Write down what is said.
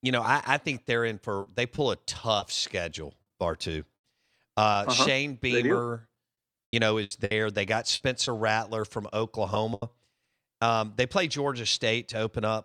you know I, I think they're in for they pull a tough schedule, Bartu. Uh, uh-huh. Shane Beamer, you? you know, is there. They got Spencer Rattler from Oklahoma. Um, they play Georgia State to open up.